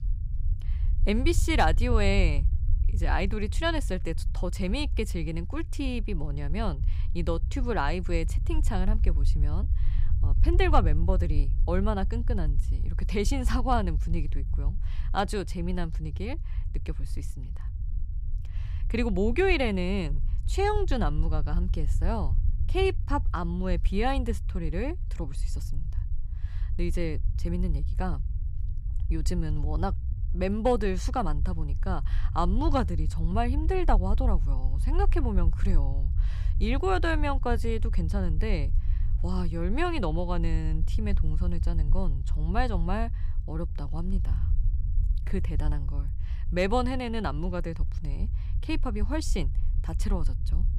mbc 라디오에 이제 아이돌이 출연했을 때더 재미있게 즐기는 꿀팁이 뭐냐면 이 너튜브 라이브의 채팅창을 함께 보시면 팬들과 멤버들이 얼마나 끈끈한지 이렇게 대신 사과하는 분위기도 있고요 아주 재미난 분위기를 느껴볼 수 있습니다. 그리고 목요일에는 최영준 안무가가 함께 했어요. K-POP 안무의 비하인드 스토리를 들어볼 수 있었습니다. 근데 이제 재밌는 얘기가 요즘은 워낙 멤버들 수가 많다 보니까 안무가들이 정말 힘들다고 하더라고요. 생각해보면 그래요. 7, 8명까지도 괜찮은데, 와, 10명이 넘어가는 팀의 동선을 짜는 건 정말 정말 어렵다고 합니다. 그 대단한 걸 매번 해내는 안무가들 덕분에 케이팝이 훨씬 다채로워졌죠